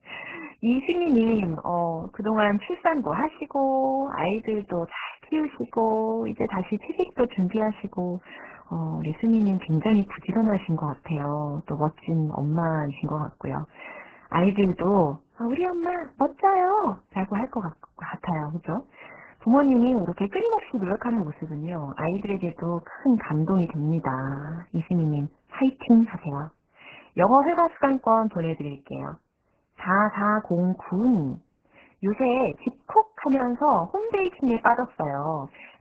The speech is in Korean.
이승희님, 어, 그동안 출산도 하시고, 아이들도 잘 키우시고, 이제 다시 취직도 준비하시고, 어, 우리 승희님 굉장히 부지런하신 것 같아요. 또 멋진 엄마이신 것 같고요. 아이들도, 아, 우리 엄마, 멋져요! 라고 할것 같아요. 그죠? 부모님이 이렇게 끊임없이 노력하는 모습은요, 아이들에게도 큰 감동이 됩니다. 이승희님, 화이팅 하세요. 영어 회화 수강권 보내드릴게요. 4409님. 요새 집콕 하면서 홈베이킹에 빠졌어요.